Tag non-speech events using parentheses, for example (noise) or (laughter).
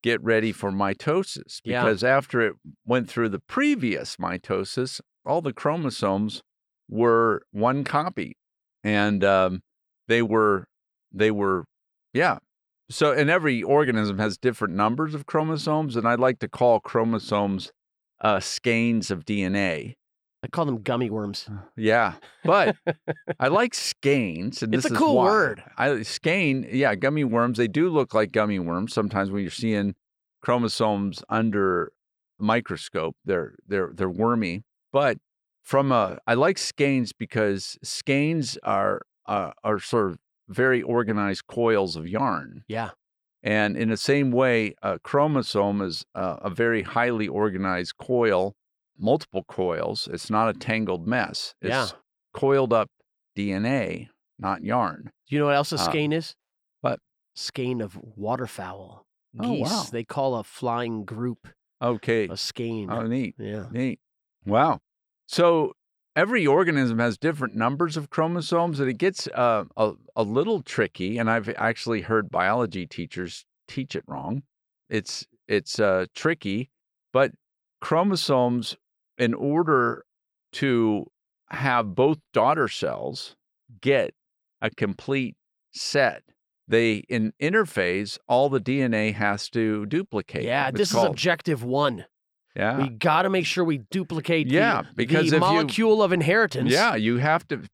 get ready for mitosis because yeah. after it went through the previous mitosis, all the chromosomes were one copy, and um, they were they were yeah. So, and every organism has different numbers of chromosomes, and I would like to call chromosomes uh, skeins of DNA i call them gummy worms yeah but (laughs) i like skeins and it's this a is cool why. word i skein yeah gummy worms they do look like gummy worms sometimes when you're seeing chromosomes under a microscope they're, they're, they're wormy but from a i like skeins because skeins are, uh, are sort of very organized coils of yarn yeah and in the same way a chromosome is a, a very highly organized coil multiple coils. it's not a tangled mess. it's yeah. coiled up dna, not yarn. do you know what else a skein is? Uh, what? skein of waterfowl. geese. Oh, wow. they call a flying group. okay. a skein. oh, neat. yeah, neat. wow. so every organism has different numbers of chromosomes, and it gets uh, a, a little tricky, and i've actually heard biology teachers teach it wrong. it's, it's uh, tricky. but chromosomes, in order to have both daughter cells get a complete set, they in interphase, all the DNA has to duplicate. yeah, it's this called. is objective one. yeah, we got to make sure we duplicate yeah the, because the if molecule you, of inheritance yeah, you have to